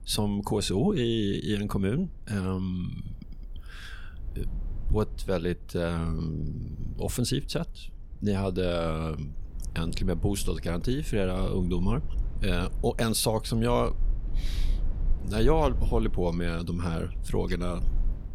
som KSO i, i en kommun. Eh, på ett väldigt eh, offensivt sätt. Ni hade eh, en med bostadsgaranti för era ungdomar. Eh, och en sak som jag... När jag håller på med de här frågorna